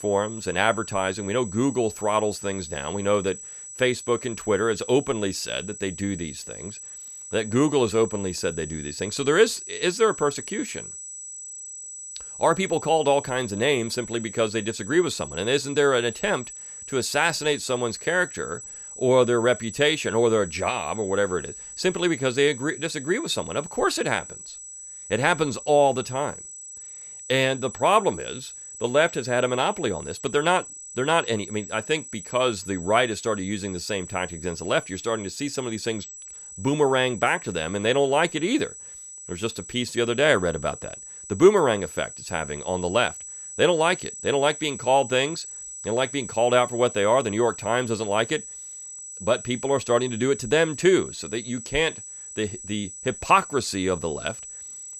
and advertising. We know Google throttles things down. We know that Facebook and Twitter has openly said that they do these things. That Google has openly said they do these things. So there is—is is there a persecution? Are people called all kinds of names simply because they disagree with someone? And isn't there an attempt to assassinate someone's character or their reputation or their job or whatever it is simply because they agree, disagree with someone? Of course, it happens. It happens all the time. And the problem is the left has had a monopoly on this, but they're not—they're not any. I mean, I think because the right has started using the same tactics against the left, you're starting to see some of these things boomerang back to them and they don't like it either there's just a piece the other day i read about that the boomerang effect it's having on the left they don't like it they don't like being called things they don't like being called out for what they are the new york times doesn't like it but people are starting to do it to them too so that you can't the, the hypocrisy of the left